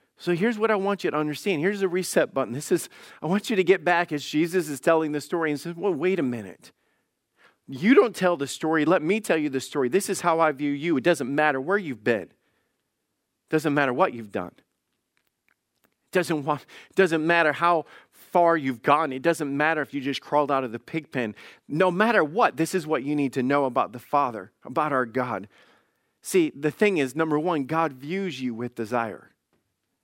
so here's what i want you to understand here's a reset button this is i want you to get back as jesus is telling the story and says well wait a minute you don't tell the story. Let me tell you the story. This is how I view you. It doesn't matter where you've been. It doesn't matter what you've done. It doesn't, wa- doesn't matter how far you've gone. It doesn't matter if you just crawled out of the pig pen. No matter what, this is what you need to know about the Father, about our God. See, the thing is number one, God views you with desire.